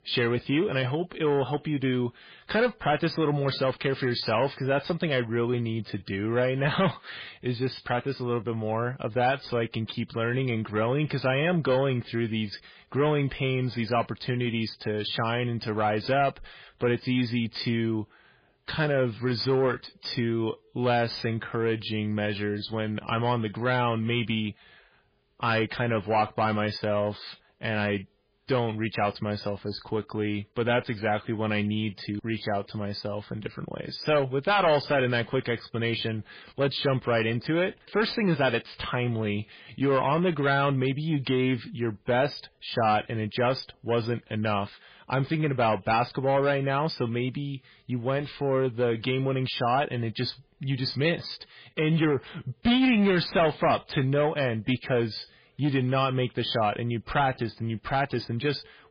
share with you and i hope it will help you to kind of practice a little more self-care for yourself because that's something i really need to do right now is just practice a little bit more of that so i can keep learning and growing because i am going through these growing pains these opportunities to shine and to rise up but it's easy to kind of resort to less encouraging measures when i'm on the ground maybe i kind of walk by myself and I don't reach out to myself as quickly, but that's exactly when I need to reach out to myself in different ways. So with that all said, and that quick explanation, let's jump right into it. First thing is that it's timely. you're on the ground, maybe you gave your best shot, and it just wasn't enough. I'm thinking about basketball right now, so maybe you went for the game winning shot, and it just you just missed, and you're beating yourself up to no end because you did not make the shot and you practiced and you practiced. And just